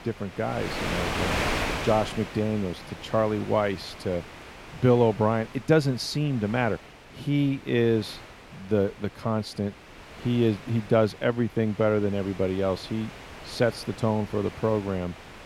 different guys, you know, from Josh McDaniels to Charlie Weiss to Bill O'Brien, it doesn't seem to matter. He is the the constant. He is he does everything better than everybody else. He sets the tone for the program